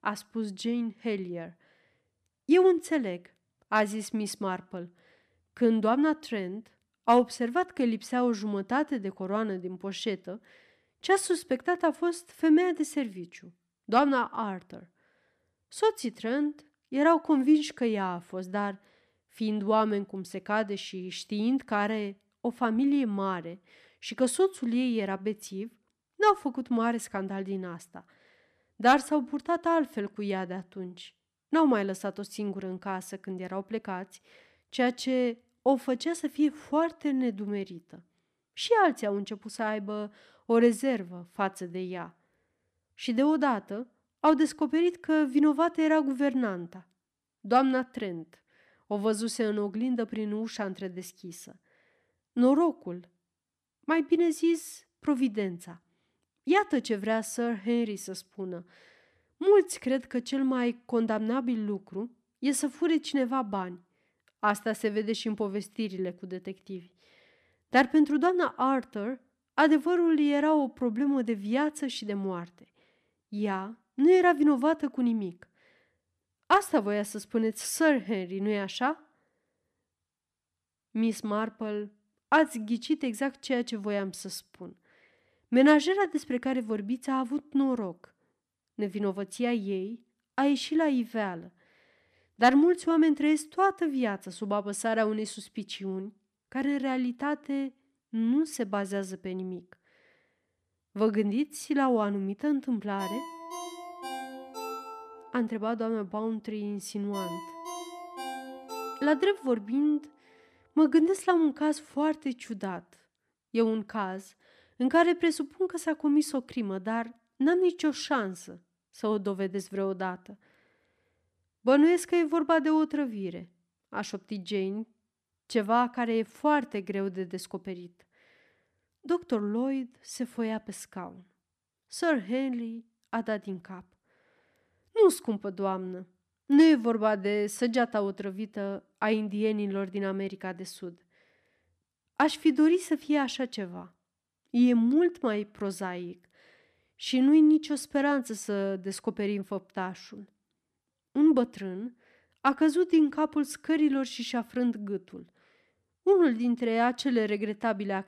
a spus Jane Hellier. Eu înțeleg, a zis Miss Marple, când doamna Trent a observat că lipsea o jumătate de coroană din poșetă. Cea suspectată a fost femeia de serviciu, doamna Arthur. Soții Trent erau convinși că ea a fost, dar, fiind oameni cum se cade și știind că are o familie mare și că soțul ei era bețiv, n-au făcut mare scandal din asta, dar s-au purtat altfel cu ea de atunci. N-au mai lăsat-o singură în casă când erau plecați, ceea ce o făcea să fie foarte nedumerită. Și alții au început să aibă o rezervă față de ea. Și, deodată, au descoperit că vinovată era guvernanta, doamna Trent, o văzuse în oglindă prin ușa întredeschisă. Norocul, mai bine zis, providența. Iată ce vrea Sir Henry să spună. Mulți cred că cel mai condamnabil lucru e să fure cineva bani. Asta se vede și în povestirile cu detectivii. Dar pentru doamna Arthur, adevărul lui era o problemă de viață și de moarte. Ea nu era vinovată cu nimic. Asta voia să spuneți, Sir Henry, nu-i așa? Miss Marple, ați ghicit exact ceea ce voiam să spun. Menajera despre care vorbiți a avut noroc. Nevinovăția ei a ieșit la iveală. Dar mulți oameni trăiesc toată viața sub apăsarea unei suspiciuni care în realitate nu se bazează pe nimic. Vă gândiți la o anumită întâmplare? A întrebat doamna Bountry insinuant. La drept vorbind, mă gândesc la un caz foarte ciudat. E un caz în care presupun că s-a comis o crimă, dar n-am nicio șansă să o dovedesc vreodată. Bănuiesc că e vorba de o trăvire, a Jane, ceva care e foarte greu de descoperit. Dr. Lloyd se foia pe scaun. Sir Henry a dat din cap. Nu, scumpă doamnă, nu e vorba de săgeata otrăvită a indienilor din America de Sud. Aș fi dorit să fie așa ceva. E mult mai prozaic și nu e nicio speranță să descoperim făptașul. Un bătrân a căzut din capul scărilor și și-a frânt gâtul unul dintre acele regretabile